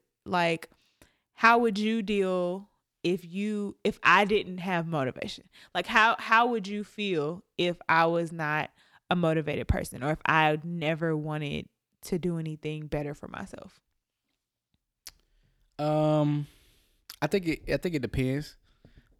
like how would you deal if you if i didn't have motivation like how how would you feel if i was not a motivated person or if i never wanted to do anything better for myself um i think it i think it depends